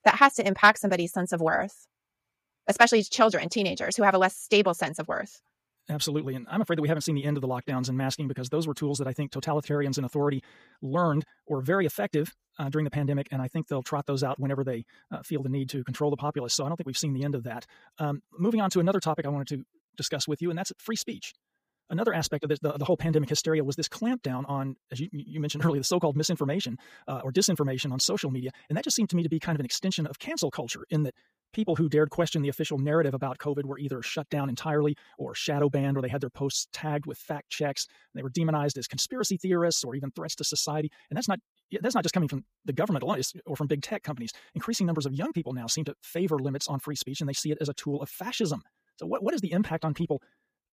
that has to impact somebody's sense of worth, especially children, teenagers who have a less stable sense of worth. Absolutely, and I'm afraid that we haven't seen the end of the lockdowns and masking because those were tools that I think totalitarians and authority learned were very effective uh, during the pandemic, and I think they'll trot those out whenever they uh, feel the need to control the populace. So I don't think we've seen the end of that. Um, moving on to another topic, I wanted to discuss with you, and that's free speech. Another aspect of this, the the whole pandemic hysteria was this clampdown on as you, you mentioned earlier, the so-called misinformation uh, or disinformation on social media. And that just seemed to me to be kind of an extension of cancel culture in that people who dared question the official narrative about COVID were either shut down entirely or shadow banned, or they had their posts tagged with fact checks. And they were demonized as conspiracy theorists or even threats to society. And that's not, that's not just coming from, the government alone, is, or from big tech companies, increasing numbers of young people now seem to favor limits on free speech, and they see it as a tool of fascism. So what, what is the impact on people